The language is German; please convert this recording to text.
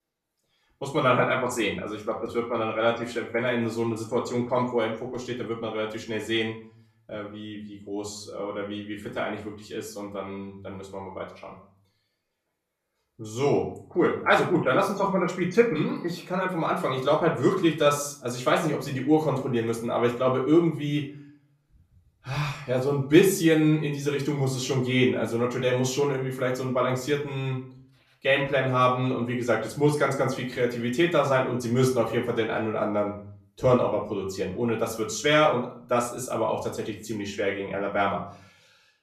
muss man dann halt einfach sehen. Also ich glaube, das wird man dann relativ schnell, wenn er in so eine Situation kommt, wo er im Fokus steht, dann wird man relativ schnell sehen, wie, wie groß oder wie, wie fit er eigentlich wirklich ist. Und dann, dann müssen wir mal weiterschauen. So, cool. Also gut, dann lass uns doch mal das Spiel tippen. Ich kann einfach mal anfangen. Ich glaube halt wirklich, dass, also ich weiß nicht, ob Sie die Uhr kontrollieren müssen, aber ich glaube irgendwie, ja, so ein bisschen in diese Richtung muss es schon gehen. Also Notre Dame muss schon irgendwie vielleicht so einen balancierten Gameplan haben. Und wie gesagt, es muss ganz, ganz viel Kreativität da sein und Sie müssen auf jeden Fall den einen oder anderen Turnover produzieren. Ohne das wird es schwer und das ist aber auch tatsächlich ziemlich schwer gegen Alabama.